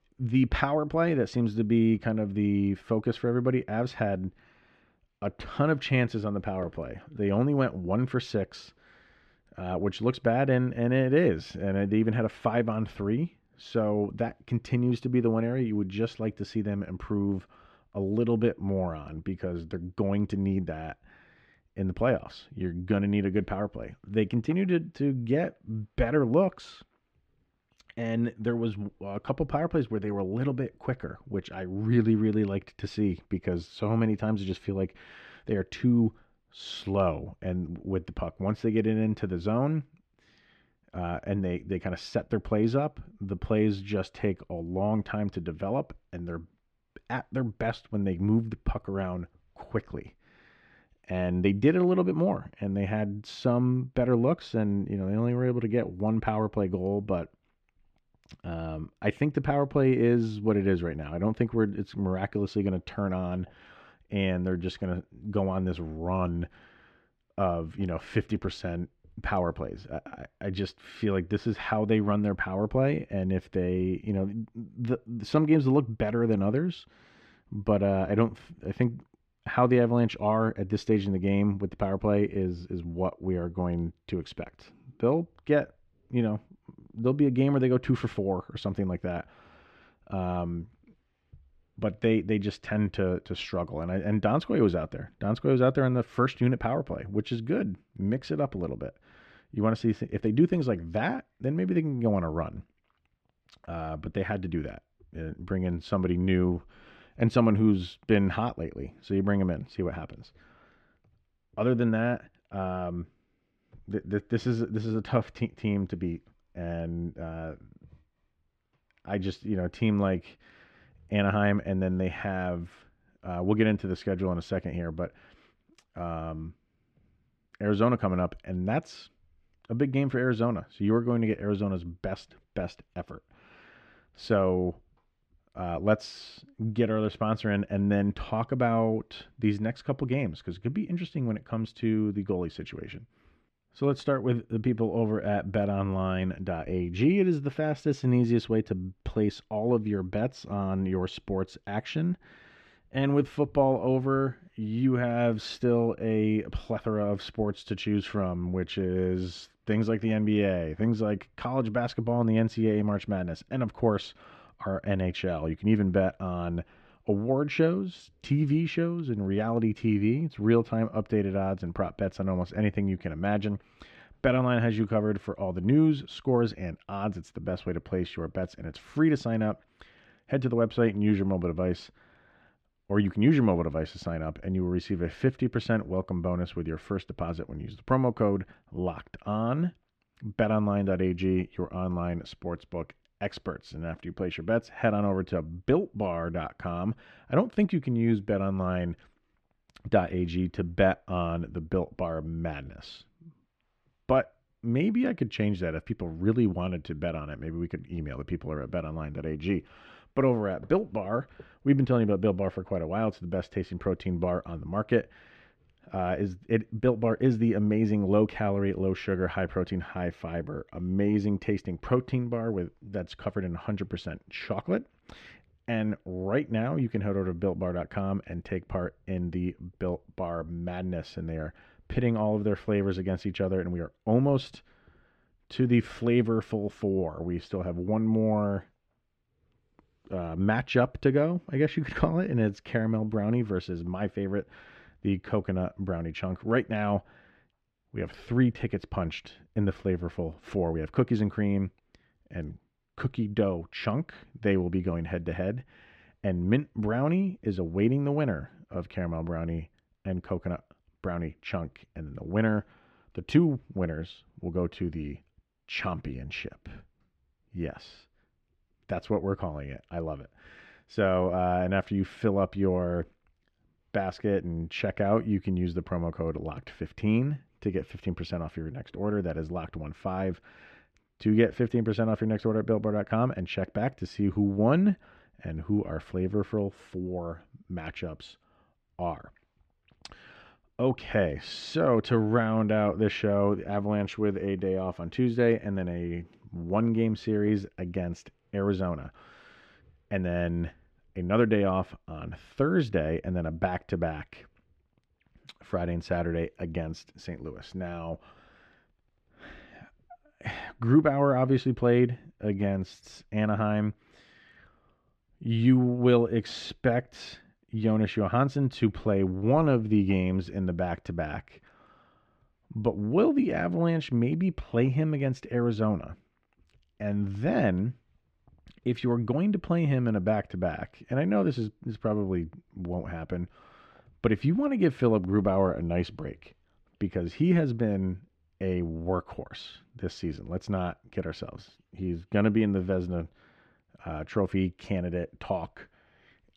the power play that seems to be kind of the focus for everybody. Avs had a ton of chances on the power play. They only went one for six, uh, which looks bad, and, and it is. And they even had a five on three. So, that continues to be the one area you would just like to see them improve a little bit more on because they're going to need that. In the playoffs, you're going to need a good power play. They continue to, to get better looks. And there was a couple power plays where they were a little bit quicker, which I really, really liked to see because so many times I just feel like they are too slow. And with the puck, once they get it into the zone uh, and they, they kind of set their plays up, the plays just take a long time to develop and they're at their best when they move the puck around quickly and they did it a little bit more and they had some better looks and you know they only were able to get one power play goal but um, i think the power play is what it is right now i don't think we're it's miraculously going to turn on and they're just going to go on this run of you know 50% power plays I, I just feel like this is how they run their power play and if they you know the, some games look better than others but uh, i don't i think how the Avalanche are at this stage in the game with the power play is is what we are going to expect. They'll get, you know, there'll be a game where they go two for four or something like that. Um, but they they just tend to, to struggle. And I, and Doncic was out there. Doncic was out there on the first unit power play, which is good. Mix it up a little bit. You want to see th- if they do things like that, then maybe they can go on a run. Uh, but they had to do that. and uh, Bring in somebody new. And someone who's been hot lately, so you bring them in, see what happens. Other than that, um, th- th- this is this is a tough te- team to beat, and uh, I just you know, team like Anaheim, and then they have. Uh, we'll get into the schedule in a second here, but um, Arizona coming up, and that's a big game for Arizona. So you are going to get Arizona's best best effort. So. Uh, let's get our other sponsor in and then talk about these next couple games because it could be interesting when it comes to the goalie situation. So, let's start with the people over at betonline.ag. It is the fastest and easiest way to place all of your bets on your sports action. And with football over, you have still a plethora of sports to choose from, which is things like the NBA, things like college basketball and the NCAA March Madness. And, of course, our NHL. You can even bet on award shows, TV shows, and reality TV. It's real time updated odds and prop bets on almost anything you can imagine. BetOnline has you covered for all the news, scores, and odds. It's the best way to place your bets and it's free to sign up. Head to the website and use your mobile device, or you can use your mobile device to sign up and you will receive a 50% welcome bonus with your first deposit when you use the promo code LOCKEDON. BetOnline.AG, your online sportsbook. Experts, and after you place your bets, head on over to builtbar.com. I don't think you can use betonline.ag to bet on the built bar madness, but maybe I could change that if people really wanted to bet on it. Maybe we could email the people who are at betonline.ag. But over at builtbar, we've been telling you about builtbar for quite a while, it's the best tasting protein bar on the market. Uh, is it built bar is the amazing low calorie, low sugar, high protein, high fiber, amazing tasting protein bar with that's covered in 100% chocolate. And right now, you can head over to builtbar.com and take part in the built bar madness. And they are pitting all of their flavors against each other. And we are almost to the flavorful four. We still have one more uh, matchup to go, I guess you could call it, and it's caramel brownie versus my favorite. The coconut brownie chunk. Right now, we have three tickets punched in the flavorful four. We have cookies and cream and cookie dough chunk. They will be going head to head. And mint brownie is awaiting the winner of caramel brownie and coconut brownie chunk. And the winner, the two winners, will go to the championship. Yes, that's what we're calling it. I love it. So, uh, and after you fill up your Basket and check out. You can use the promo code locked15 to get 15% off your next order. That is one five to get 15% off your next order at billboard.com and check back to see who won and who our flavorful four matchups are. Okay, so to round out this show, the Avalanche with a day off on Tuesday and then a one game series against Arizona. And then Another day off on Thursday, and then a back to back Friday and Saturday against St. Louis. Now, group hour obviously played against Anaheim. You will expect Jonas Johansson to play one of the games in the back to back, but will the Avalanche maybe play him against Arizona? And then. If you're going to play him in a back-to-back, and I know this is this probably won't happen, but if you want to give Philip Grubauer a nice break because he has been a workhorse this season, let's not kid ourselves. He's going to be in the Vesna uh, Trophy candidate talk.